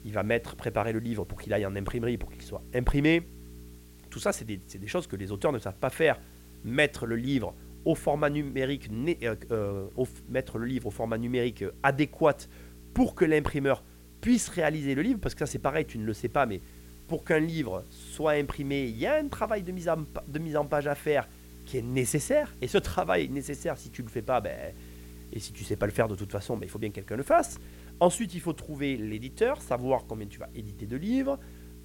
il va mettre préparer le livre pour qu'il aille en imprimerie pour qu'il soit imprimé tout ça c'est des, c'est des choses que les auteurs ne savent pas faire mettre le livre au format numérique euh, euh, au, mettre le livre au format numérique adéquat pour que l'imprimeur puisse réaliser le livre parce que ça c'est pareil tu ne le sais pas mais pour qu'un livre soit imprimé il y a un travail de mise en, de mise en page à faire qui est nécessaire et ce travail est nécessaire si tu le fais pas ben... Et si tu sais pas le faire de toute façon, mais bah, il faut bien que quelqu'un le fasse. Ensuite, il faut trouver l'éditeur, savoir combien tu vas éditer de livres,